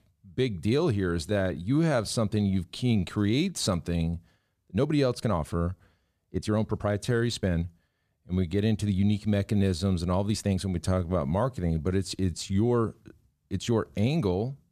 big deal here is that you have something you have can create something nobody else can offer. It's your own proprietary spin, and we get into the unique mechanisms and all these things when we talk about marketing. But it's it's your it's your angle